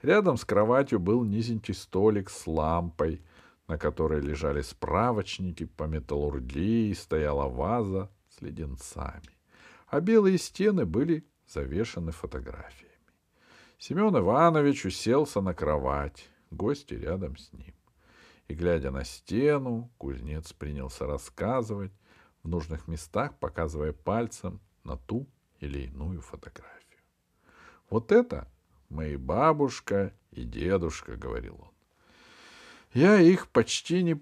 Рядом с кроватью был низенький столик с лампой, на которой лежали справочники по металлургии, стояла ваза с леденцами. А белые стены были завешаны фотографиями. Семен Иванович уселся на кровать, гости рядом с ним. И, глядя на стену, кузнец принялся рассказывать в нужных местах, показывая пальцем на ту или иную фотографию. Вот это мои бабушка и дедушка, говорил он. Я их почти не